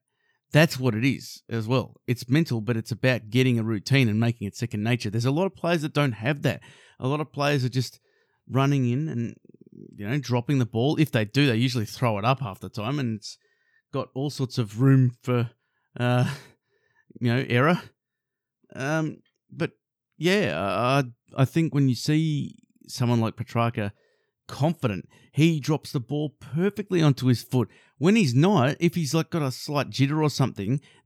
That's what it is as well. It's mental, but it's about getting a routine and making it second nature. There's a lot of players that don't have that. A lot of players are just running in and, you know, dropping the ball. If they do, they usually throw it up half the time and it's got all sorts of room for, uh, you know, error. Um, But yeah, I, I think when you see someone like Patraka confident he drops the ball perfectly onto his foot when he's not if he's like got a slight jitter or something